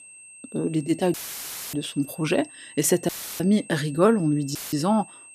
Les détails de son projet, et cet ami rigole en lui disant